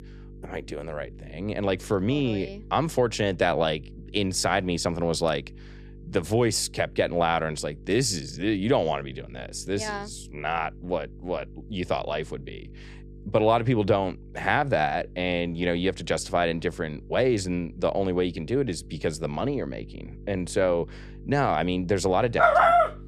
am I doing the right thing? And like for totally. me, I'm fortunate that like inside me, something was like, the voice kept getting louder and it's like this is you don't want to be doing this. This yeah. is not what what you thought life would be. But a lot of people don't have that. And you know, you have to justify it in different ways. And the only way you can do it is because of the money you're making. And so, no, I mean there's a lot of downtime.